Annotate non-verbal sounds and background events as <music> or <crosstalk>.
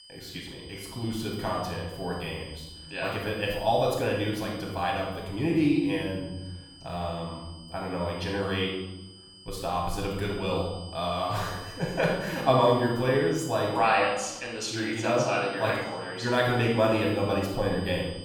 excuse me exclusive content for games yeah. like if it, if all that's going to do is like divide up the community and um, I don't know like generate what's the opposite of goodwill uh <laughs> among your players like riots in the streets you know, outside of your like, headquarters you're not going to make money if nobody's playing your game